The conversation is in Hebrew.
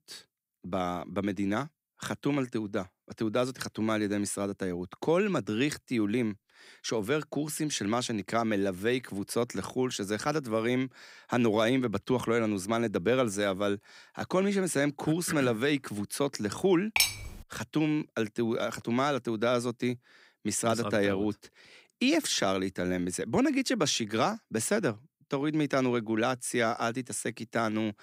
במדינה חתום על תעודה. התעודה הזאת חתומה על ידי משרד התיירות. כל מדריך טיולים... שעובר קורסים של מה שנקרא מלווי קבוצות לחו"ל, שזה אחד הדברים הנוראים ובטוח לא יהיה לנו זמן לדבר על זה, אבל כל מי שמסיים קורס מלווי קבוצות לחו"ל, חתום על, חתומה על התעודה הזאתי, משרד התיירות. אי אפשר להתעלם מזה. בוא נגיד שבשגרה, בסדר. תוריד מאיתנו רגולציה, אל תתעסק איתנו.